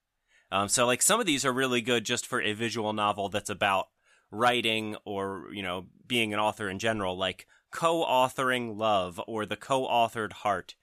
Um, so like some of these are really good just for a visual novel that's about writing or you know being an author in general. Like co-authoring love or the co-authored heart.